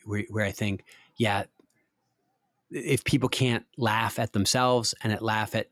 where, where I think yeah if people can't laugh at themselves and at laugh at,